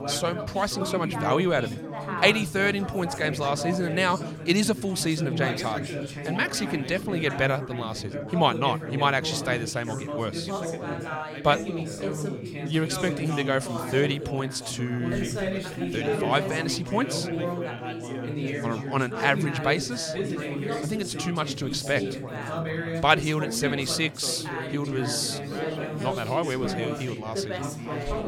so pricing so much value out of him. 83rd in points games last season, and now it is a full season of James Harden. And Maxey can definitely get better than last season. He might not. He might actually stay the same or get worse. But you're expecting him to go from thirty points to thirty-five fantasy points. On, a, on an average basis i think it's too much to expect bud heald at 76 heald was not that high where was he heald last season